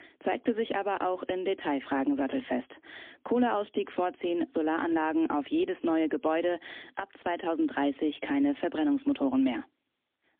zeigte sich aber auch in Detailfragen sattelfest. Kohleausstieg vorziehen, Solaranlagen auf jedes neue Gebäude, ab 2030 keine Verbrennungsmotoren mehr.